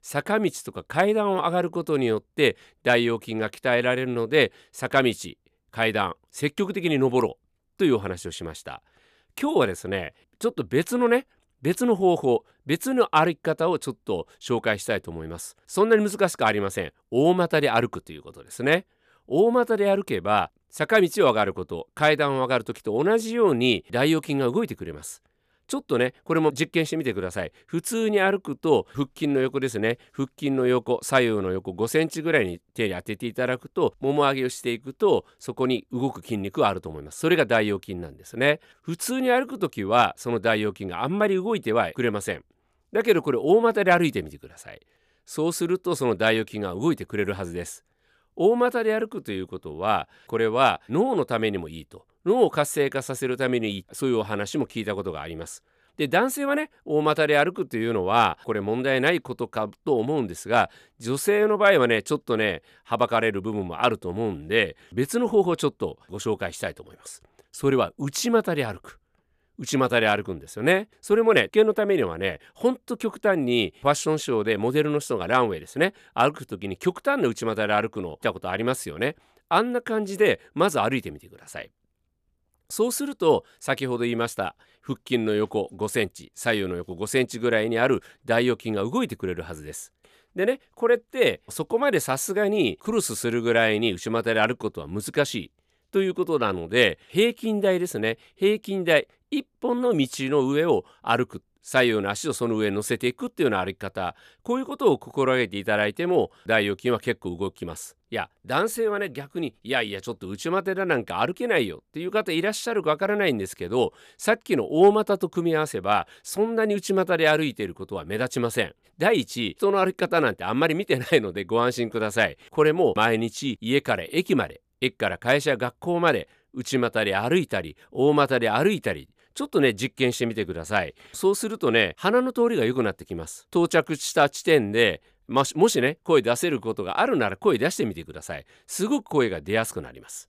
坂道とか階段を上がることによって大腰筋が鍛えられるので坂道階段積極的に登ろうというお話をしました今日はですねちょっと別のね別の方法別の歩き方をちょっと紹介したいと思いますそんなに難しくありません大股で歩くということですね大股で歩けば坂道を上がること階段を上がる時と同じように大腰筋が動いてくれますちょっとねこれも実験してみてください普通に歩くと腹筋の横ですね腹筋の横左右の横5センチぐらいに手に当てていただくともも上げをしていくとそこに動く筋肉はあると思いますそれが大腰筋なんですね普通に歩くくははその大腰筋があんん。ままり動いてはくれませんだけどこれ大股で歩いてみてくださいそうするとその大腰筋が動いてくれるはずです大股で歩くということは、これは脳のためにもいいと、脳を活性化させるためにいい、そういうお話も聞いたことがあります。で、男性はね、大股で歩くというのは、これ問題ないことかと思うんですが、女性の場合はね、ちょっとね、はばかれる部分もあると思うんで、別の方法をちょっとご紹介したいと思います。それは内股で歩く。内股でで歩くんですよねそれもね県のためにはねほんと極端にファッションショーでモデルの人がランウェイですね歩く時に極端な内股で歩くのっ見たことありますよねあんな感じでまず歩いてみてくださいそうすると先ほど言いました腹筋の横5センチ左右の横5センチぐらいにある大腰筋が動いてくれるはずですでねこれってそこまでさすがにクロスするぐらいに内股で歩くことは難しいということなので平均台ですね平均台一本の道の上を歩く左右の足をその上に乗せていくっていうような歩き方こういうことを心がけていただいても大腰筋は結構動きますいや男性はね逆にいやいやちょっと内股だなんか歩けないよっていう方いらっしゃるかわからないんですけどさっきの大股と組み合わせばそんなに内股で歩いていることは目立ちません第一人の歩き方なんてあんまり見てないのでご安心くださいこれも毎日家から駅まで駅から会社学校まで内股で歩いたり大股で歩いたりちょっとね、実験してみてください。そうするとね、鼻の通りが良くなってきます。到着した地点でもしね、声出せることがあるなら声出してみてください。すごく声が出やすくなります